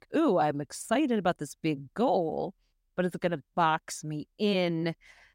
ooh, I'm excited about this big goal. But is it going to box me in